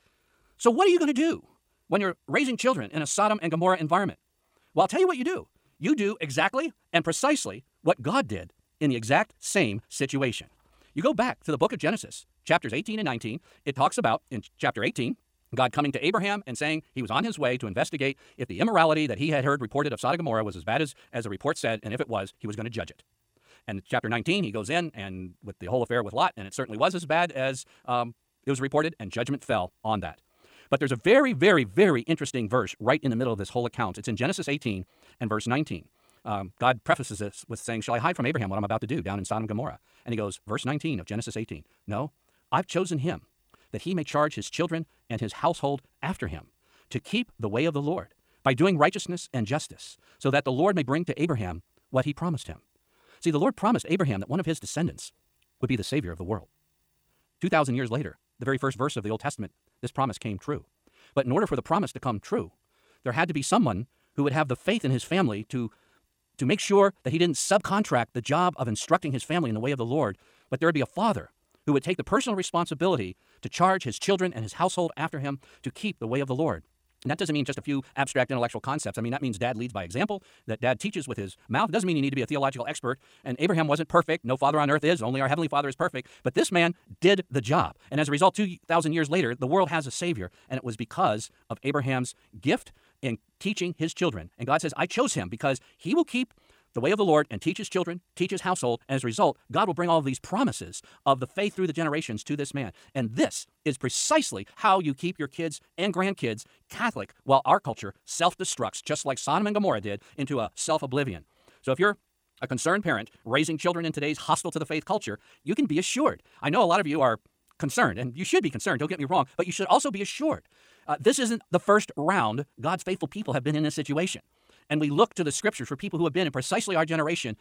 So, what are you going to do when you're raising children in a Sodom and Gomorrah environment? Well, I'll tell you what you do you do exactly and precisely what God did. In the exact same situation. You go back to the book of Genesis, chapters 18 and 19. It talks about in chapter 18 God coming to Abraham and saying he was on his way to investigate if the immorality that he had heard reported of Sodom and Gomorrah was as bad as, as the report said, and if it was, he was going to judge it. And chapter 19, he goes in, and with the whole affair with Lot, and it certainly was as bad as um, it was reported, and judgment fell on that. But there's a very, very, very interesting verse right in the middle of this whole account. It's in Genesis 18, and verse 19. Um, God prefaces this with saying, "Shall I hide from Abraham what I'm about to do down in Sodom, and Gomorrah?" And he goes, verse 19 of Genesis 18. No, I've chosen him that he may charge his children and his household after him to keep the way of the Lord by doing righteousness and justice, so that the Lord may bring to Abraham what he promised him. See, the Lord promised Abraham that one of his descendants would be the Savior of the world. 2,000 years later, the very first verse of the Old Testament, this promise came true. But in order for the promise to come true, there had to be someone who would have the faith in his family to, to make sure that he didn't subcontract the job of instructing his family in the way of the Lord, but there would be a father who would take the personal responsibility. To charge his children and his household after him to keep the way of the Lord. And that doesn't mean just a few abstract intellectual concepts. I mean, that means dad leads by example, that dad teaches with his mouth. It doesn't mean you need to be a theological expert. And Abraham wasn't perfect. No father on earth is, only our heavenly father is perfect. But this man did the job. And as a result, 2,000 years later, the world has a savior. And it was because of Abraham's gift in teaching his children. And God says, I chose him because he will keep the way of the Lord and teach his children, teach his household. And as a result, God will bring all of these promises of the faith through the generations to this man. And this is precisely how you keep your kids and grandkids Catholic while our culture. Self destructs just like Sodom and Gomorrah did into a self oblivion. So, if you're a concerned parent raising children in today's hostile to the faith culture, you can be assured. I know a lot of you are concerned, and you should be concerned, don't get me wrong, but you should also be assured. Uh, this isn't the first round God's faithful people have been in this situation and we look to the scriptures for people who have been in precisely our generation.